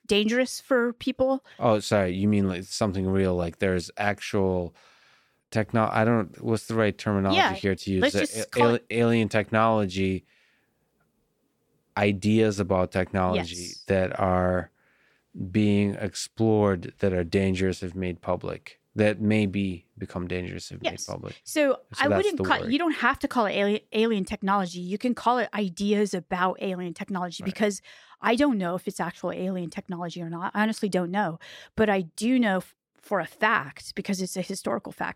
dangerous for people. Oh, sorry, you mean like something real like there's actual techno I don't what's the right terminology yeah, here to use let's just A- call it- A- alien technology ideas about technology yes. that are being explored that are dangerous have made public that maybe become dangerous if yes. made public so, so i that's wouldn't the call, you don't have to call it alien, alien technology you can call it ideas about alien technology right. because i don't know if it's actual alien technology or not I honestly don't know but i do know f- for a fact because it's a historical